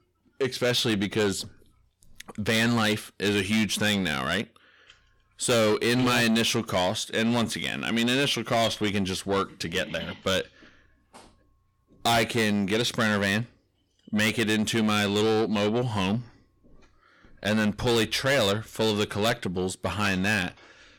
especially because van life is a huge thing now, right? So, in yeah. my initial cost, and once again, I mean, initial cost, we can just work to get there, but I can get a Sprinter van, make it into my little mobile home, and then pull a trailer full of the collectibles behind that.